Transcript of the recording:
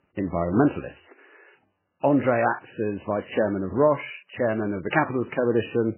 environmentalist. Andre acts as Vice Chairman of Roche, Chairman of the Capitals Coalition,